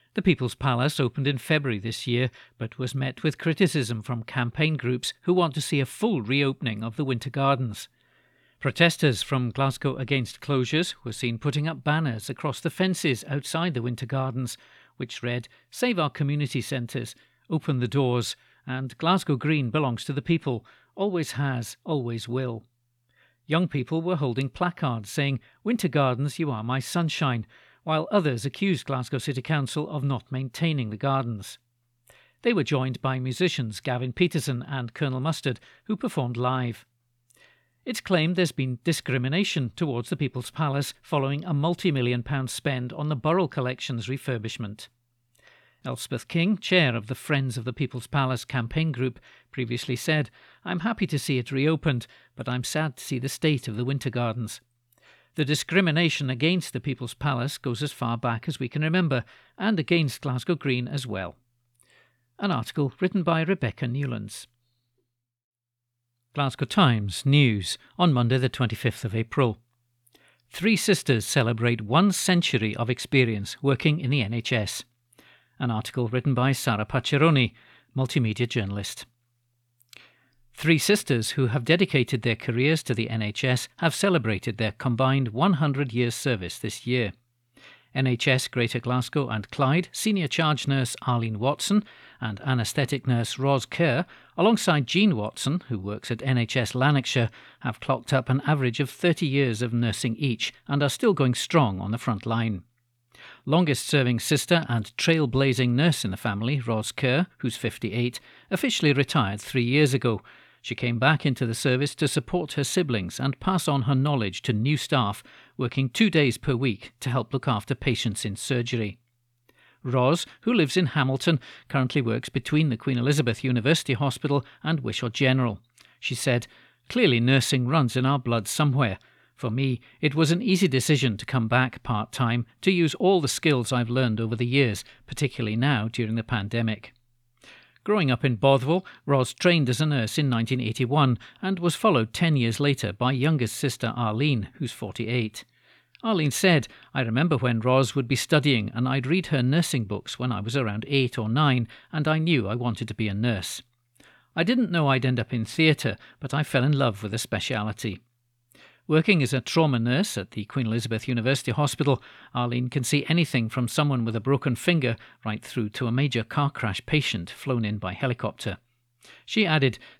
the People's Palace opened in February this year, but was met with criticism from campaign groups who want to see a full reopening of the Winter Gardens. Protesters from Glasgow against closures were seen putting up banners across the fences outside the Winter Gardens, which read Save our community centres, open the doors, and Glasgow Green belongs to the people, always has, always will. Young people were holding placards saying, Winter Gardens, you are my sunshine. While others accused Glasgow City Council of not maintaining the gardens. They were joined by musicians Gavin Peterson and Colonel Mustard, who performed live. It's claimed there's been discrimination towards the People's Palace following a multi million pound spend on the Borough Collections refurbishment. Elspeth King, chair of the Friends of the People's Palace campaign group, previously said I'm happy to see it reopened, but I'm sad to see the state of the winter gardens. The discrimination against the People's Palace goes as far back as we can remember, and against Glasgow Green as well. An article written by Rebecca Newlands. Glasgow Times News on Monday the 25th of April. Three sisters celebrate one century of experience working in the NHS. An article written by Sarah Paceroni, multimedia journalist. Three sisters who have dedicated their careers to the NHS have celebrated their combined 100 years service this year. NHS Greater Glasgow and Clyde, senior charge nurse Arlene Watson and anaesthetic nurse Roz Kerr, alongside Jean Watson, who works at NHS Lanarkshire, have clocked up an average of 30 years of nursing each and are still going strong on the front line. Longest serving sister and trailblazing nurse in the family, Roz Kerr, who's 58, officially retired three years ago. She came back into the service to support her siblings and pass on her knowledge to new staff, working two days per week to help look after patients in surgery. Roz, who lives in Hamilton, currently works between the Queen Elizabeth University Hospital and Wishaw General. She said, Clearly, nursing runs in our blood somewhere. For me, it was an easy decision to come back part time to use all the skills I've learned over the years, particularly now during the pandemic. Growing up in Bothwell, Roz trained as a nurse in 1981 and was followed ten years later by youngest sister Arlene, who's 48. Arlene said, I remember when Roz would be studying and I'd read her nursing books when I was around eight or nine, and I knew I wanted to be a nurse. I didn't know I'd end up in theatre, but I fell in love with a speciality. Working as a trauma nurse at the Queen Elizabeth University Hospital, Arlene can see anything from someone with a broken finger right through to a major car crash patient flown in by helicopter. She added